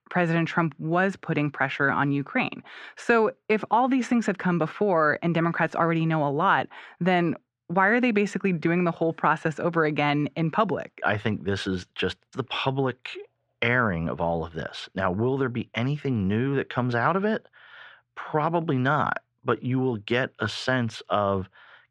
President Trump was putting pressure on Ukraine. So if all these things have come before and Democrats already know a lot, then why are they basically doing the whole process over again in public? I think this is just the public airing of all of this now will there be anything new that comes out of it? probably not but you will get a sense of